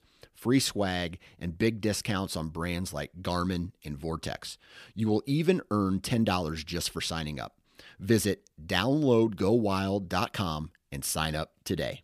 free swag, and big discounts on brands like Garmin and Vortex. You will even earn $10 just for signing up. Visit downloadgowild.com and sign up today.